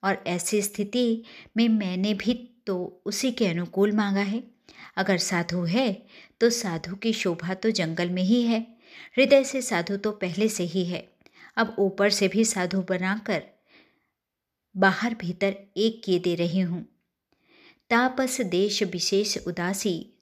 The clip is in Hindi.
और ऐसी स्थिति में मैंने भी तो उसी के अनुकूल मांगा है अगर साधु है तो साधु की शोभा तो जंगल में ही है हृदय से साधु तो पहले से ही है अब ऊपर से भी साधु बनाकर बाहर भीतर एक किए दे रही हूँ तापस देश विशेष उदासी